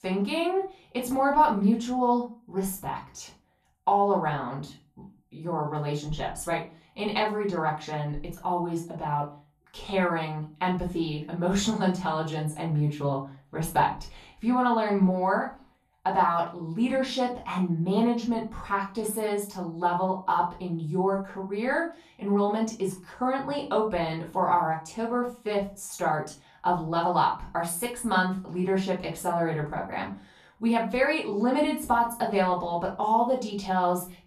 it's more about mutual respect. All around your relationships, right? In every direction, it's always about caring, empathy, emotional intelligence, and mutual respect. If you wanna learn more about leadership and management practices to level up in your career, enrollment is currently open for our October 5th start of Level Up, our six month leadership accelerator program. We have very limited spots available, but all the details